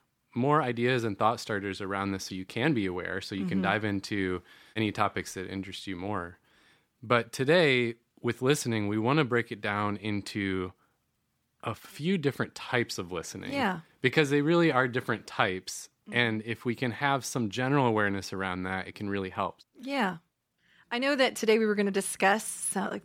more ideas and thought starters around this so you can be aware so you mm-hmm. can dive into any topics that interest you more but today with listening we want to break it down into a few different types of listening. Yeah. Because they really are different types. Mm-hmm. And if we can have some general awareness around that, it can really help. Yeah. I know that today we were gonna discuss uh,